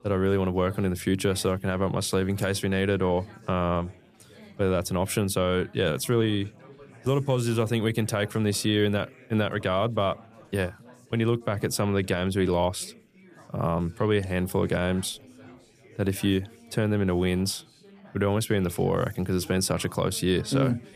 I really want to work on in the future so I can have up my sleeve in case we need it, or um, whether that's an option. So yeah, it's really there's a lot of positives I think we can take from this year in that in that regard. But yeah, when you look back at some of the games we lost, um, probably a handful of games. That if you turn them into wins, we'd almost be in the four, I reckon, because it's been such a close year. So,